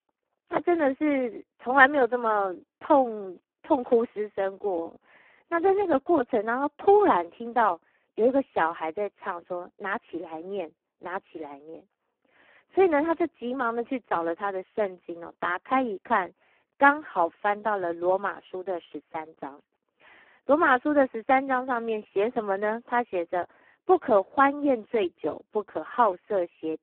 他真的是从来没有这么痛痛哭失声过。那在那个过程呢，然后他突然听到有一个小孩在唱说：“拿起来念，拿起来念。”所以呢，他就急忙的去找了他的圣经哦，打开一看。刚好翻到了罗马书的十三章，罗马书的十三章上面写什么呢？他写着不可欢宴醉酒，不可好色邪